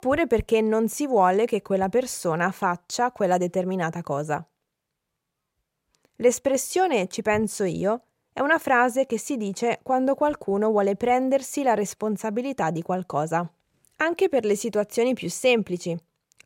perché non si vuole che quella persona faccia quella determinata cosa. L'espressione ci penso io è una frase che si dice quando qualcuno vuole prendersi la responsabilità di qualcosa, anche per le situazioni più semplici,